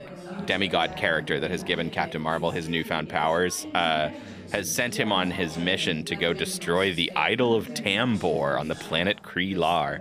demigod character that has given Captain Marvel his newfound powers. Uh, has sent him on his mission to go destroy the idol of tambor on the planet kri